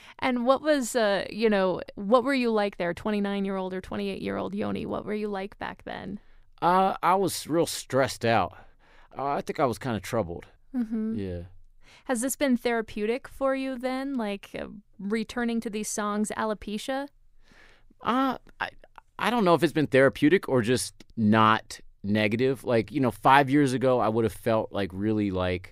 And what was uh, you know, what were you like there? 29 year old or 28 year old Yoni? What were you like back then? Uh I was real stressed out. Uh, I think I was kind of troubled. Mhm. Yeah has this been therapeutic for you then like uh, returning to these songs alopecia uh, I, I don't know if it's been therapeutic or just not negative like you know five years ago i would have felt like really like